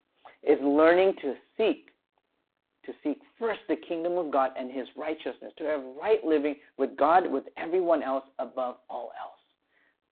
Is learning to seek to seek first the kingdom of God and his righteousness, to have right living with God with everyone else above all else.